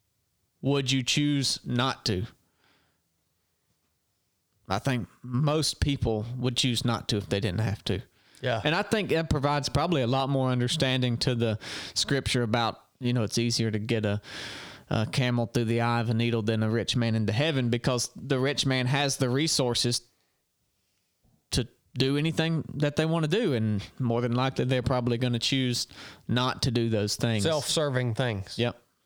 would you choose not to i think most people would choose not to if they didn't have to yeah and i think it provides probably a lot more understanding to the scripture about you know it's easier to get a a camel through the eye of a needle than a rich man into heaven because the rich man has the resources to do anything that they want to do and more than likely they're probably gonna choose not to do those things. Self serving things. Yep.